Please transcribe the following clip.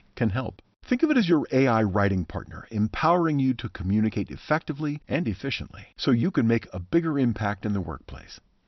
can help. Think of it as your AI writing partner, empowering you to communicate effectively and efficiently so you can make a bigger impact in the workplace.